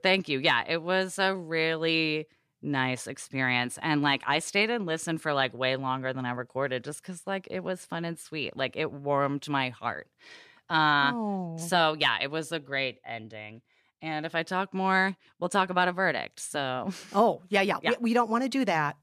Thank you. Yeah, it was a really nice experience and like I stayed and listened for like way longer than I recorded just cuz like it was fun and sweet. Like it warmed my heart. Uh Aww. so yeah, it was a great ending. And if I talk more, we'll talk about a verdict. So Oh, yeah, yeah. yeah. We, we don't want to do that.